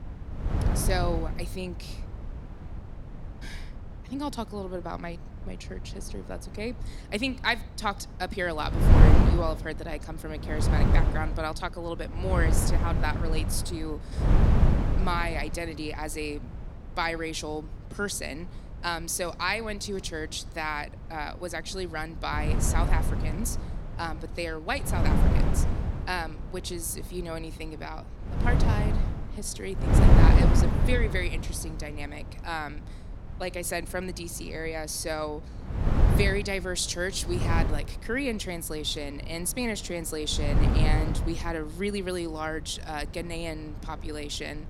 so i think i think i'll talk a little bit about my my church history if that's okay i think i've talked up here a lot before and you all have heard that i come from a charismatic background but i'll talk a little bit more as to how that relates to my identity as a Biracial person. Um, so I went to a church that uh, was actually run by South Africans, um, but they are white South Africans, um, which is if you know anything about apartheid, history, things like that. It was a very, very interesting dynamic. Um, like I said, from the DC area, so very diverse church. We had like Korean translation and Spanish translation, and we had a really, really large uh, Ghanaian population.